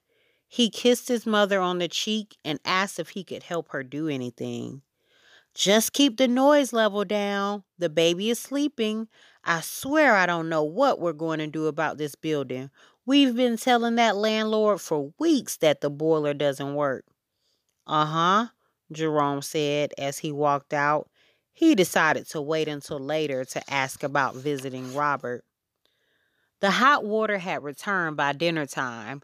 He kissed his mother on the cheek and asked if he could help her do anything. Just keep the noise level down. The baby is sleeping. I swear I don't know what we're going to do about this building. We've been telling that landlord for weeks that the boiler doesn't work. Uh huh, Jerome said as he walked out. He decided to wait until later to ask about visiting Robert. The hot water had returned by dinner time,